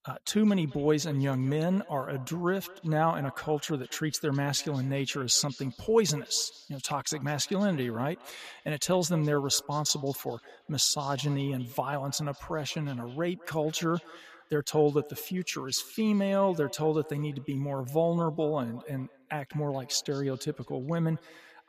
Uh, too many boys and young men are adrift now in a culture that treats their masculine nature as something poisonous, you know toxic masculinity right, and it tells them they're responsible for misogyny and violence and oppression and a rape culture. They're told that the future is female. They're told that they need to be more vulnerable and, and act more like stereotypical women.